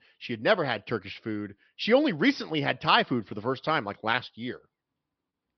She had never had Turkish food. She only recently had Thai food for the first time, like last year.